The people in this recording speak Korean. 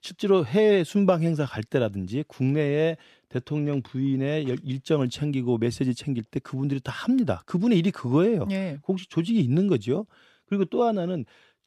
실제로 해외 순방 행사 갈 때라든지 국내에 대통령 부인의 일정을 챙기고 메시지 챙길 때 그분들이 다 합니다. 그분의 일이 그거예요. 예. 공식 조직이 있는 거죠. 그리고 또 하나는.